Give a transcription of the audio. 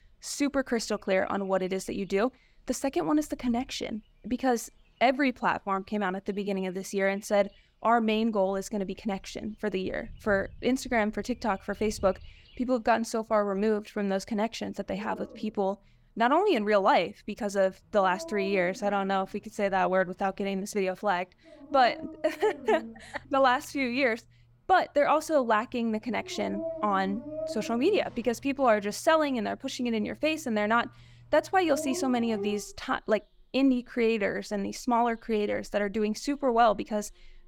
super crystal clear on what it is that you do the second one is the connection because every platform came out at the beginning of this year and said our main goal is going to be connection for the year for Instagram for TikTok for Facebook people have gotten so far removed from those connections that they have with people not only in real life because of the last 3 years i don't know if we could say that word without getting this video flagged but the last few years, but they're also lacking the connection on social media because people are just selling and they're pushing it in your face. And they're not. That's why you'll see so many of these t- like indie creators and these smaller creators that are doing super well because